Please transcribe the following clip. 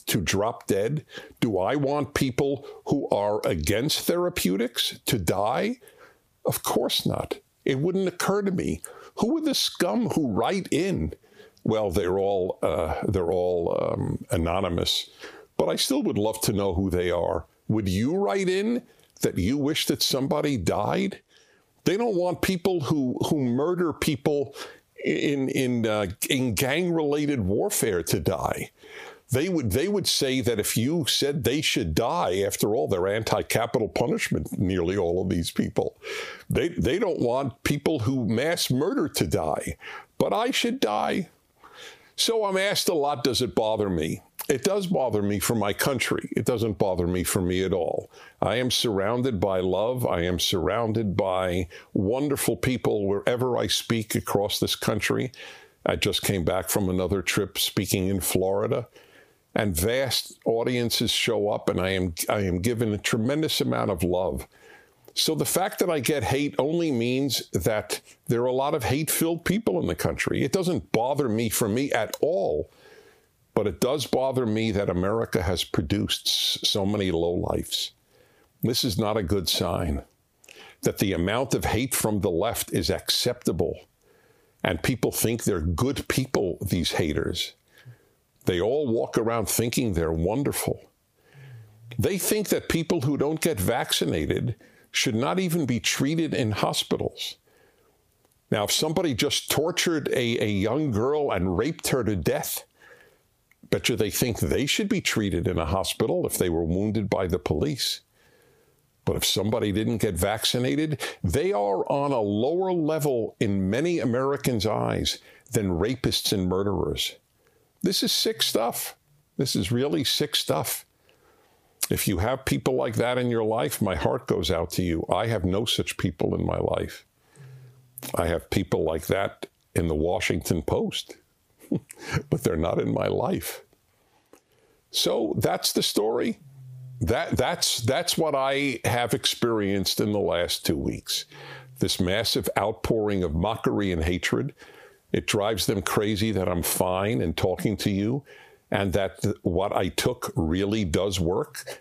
to drop dead? Do I want people who are against therapeutics to die? Of course not. It wouldn't occur to me. Who are the scum who write in? Well, they're all, uh, they're all um, anonymous. But I still would love to know who they are. Would you write in that you wish that somebody died? They don't want people who, who murder people in, in, uh, in gang related warfare to die. They would, they would say that if you said they should die, after all, they're anti capital punishment, nearly all of these people. They, they don't want people who mass murder to die, but I should die. So I'm asked a lot does it bother me? It does bother me for my country, it doesn't bother me for me at all i am surrounded by love. i am surrounded by wonderful people wherever i speak across this country. i just came back from another trip speaking in florida. and vast audiences show up and I am, I am given a tremendous amount of love. so the fact that i get hate only means that there are a lot of hate-filled people in the country. it doesn't bother me for me at all. but it does bother me that america has produced so many low lifes this is not a good sign that the amount of hate from the left is acceptable and people think they're good people these haters they all walk around thinking they're wonderful they think that people who don't get vaccinated should not even be treated in hospitals now if somebody just tortured a, a young girl and raped her to death but should they think they should be treated in a hospital if they were wounded by the police but if somebody didn't get vaccinated, they are on a lower level in many Americans' eyes than rapists and murderers. This is sick stuff. This is really sick stuff. If you have people like that in your life, my heart goes out to you. I have no such people in my life. I have people like that in the Washington Post, but they're not in my life. So that's the story. That, that's that's what i have experienced in the last 2 weeks this massive outpouring of mockery and hatred it drives them crazy that i'm fine and talking to you and that th- what i took really does work